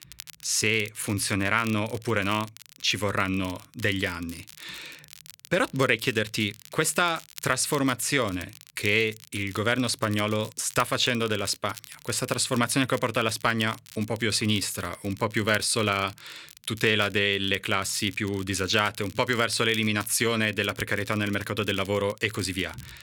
se funzioneranno oppure no ci vorranno degli anni. Però vorrei chiederti, questa trasformazione che il governo spagnolo sta facendo della Spagna, questa trasformazione che ha portato la Spagna un po' più a sinistra, un po' più verso la tutela delle classi più disagiate, un po' più verso l'eliminazione della precarietà nel mercato del lavoro e così via,